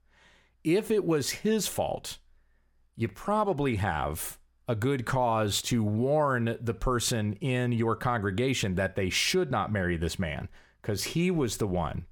If it was his fault, you probably have a good cause to warn the person in your congregation that they should not marry this man because he was the one